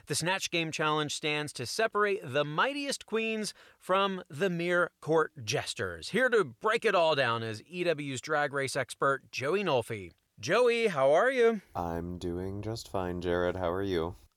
the Snatch Game Challenge stands to separate the mightiest queens from the mere court jesters. Here to break it all down is EW's drag race expert, Joey Nolfi. Joey, how are you? I'm doing just fine, Jared. How are you?